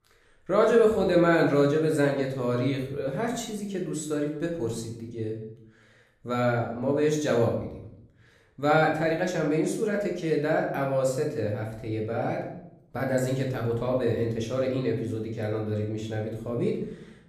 راجع به خود من، راجع به زنگ تاریخ، هر چیزی که دوست دارید بپرسید دیگه و ما بهش جواب میدیم و طریقش هم به این صورته که در عواست هفته بعد بعد از اینکه تب و تاب انتشار این اپیزودی که الان دارید میشنوید خوابید